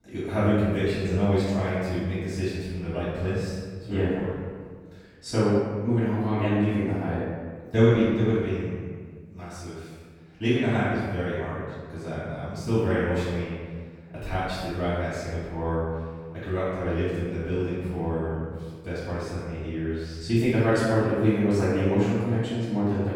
have your convictions and always trying to make decisions from the right place is very yeah. important so moving to Hong Kong and leaving the Hyatt there would be there would have been massive leaving the Hyatt was very hard because I'm still very emotionally attached to the Grand Hyatt Singapore I grew up there I lived in the building for the best part of seven eight years so you think the hardest part of leaving was like the emotional connections more than